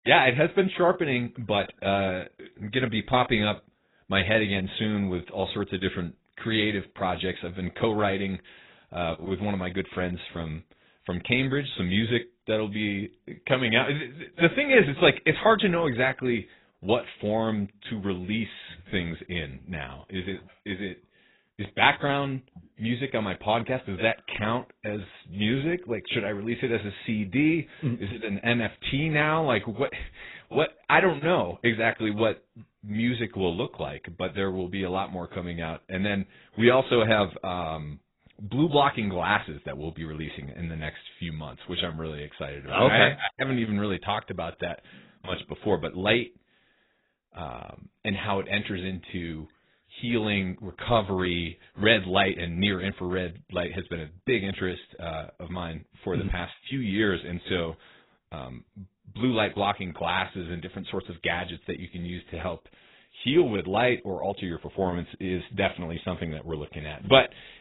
yeah it has been sharpening but uh, i'm gonna be popping up my head again soon with all sorts of different creative projects. I've been co-writing uh, with one of my good friends from from Cambridge. Some music that'll be coming out. The thing is, it's like it's hard to know exactly what form to release things in. Now, is it is it? Is background music on my podcast does that count as music like should I release it as a CD mm-hmm. is it an nft now like what what I don't know exactly what music will look like but there will be a lot more coming out and then we also have um, blue blocking glasses that we'll be releasing in the next few months which I'm really excited about okay I, I haven't even really talked about that much before but light um, and how it enters into Healing recovery, red light, and near infrared light has been a big interest uh, of mine for the mm-hmm. past few years. And so, um, blue light blocking glasses and different sorts of gadgets that you can use to help heal with light or alter your performance is definitely something that we're looking at. But,